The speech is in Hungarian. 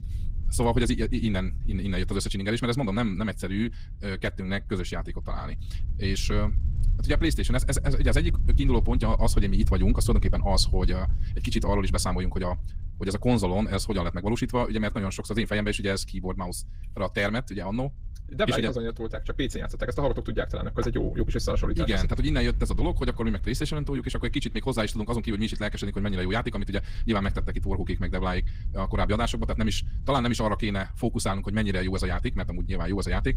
Szóval, hogy ez innen, innen jött az összecsiningelés, mert ez mondom, nem, nem egyszerű kettőnknek közös játékot találni. És Hát ugye a Playstation, ez, ez, ez, ugye az egyik kiinduló pontja az, hogy mi itt vagyunk, az tulajdonképpen az, hogy egy kicsit arról is beszámoljunk, hogy, a, hogy, ez a konzolon, ez hogyan lett megvalósítva, ugye mert nagyon sokszor az én fejembe is, ugye ez keyboard mouse-ra termett, ugye annó de bár azon csak PC-n játszották, ezt a hallgatók tudják talán, akkor ez egy jó, jó kis összehasonlítás. Igen, azért. tehát hogy innen jött ez a dolog, hogy akkor mi meg playstation ön toljuk, és akkor egy kicsit még hozzá is tudunk, azon kívül, hogy mi is itt lelkesedünk, hogy mennyire jó játék, amit ugye nyilván megtettek itt Warhawkék meg Devlaik a korábbi adásokban, tehát nem is talán nem is arra kéne fókuszálnunk, hogy mennyire jó ez a játék, mert amúgy nyilván jó ez a játék,